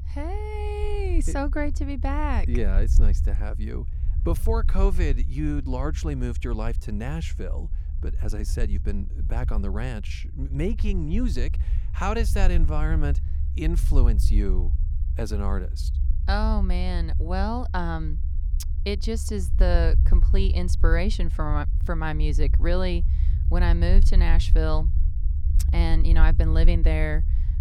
Hey, it, so great to be back. Yeah, it's nice to have you. Before COVID you'd largely moved your life to Nashville, but as I said you've been back on the ranch making music. How does that environment influence you as an artist? Oh man, well, um it just is the complete inspiration for my, for my music. Really, when I moved to Nashville and you know, I've been living there